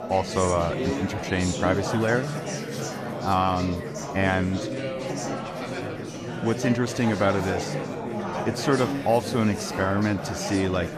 also uh, an interchain privacy layer. Um, and what's interesting about it is, it's sort of also an experiment to see, like,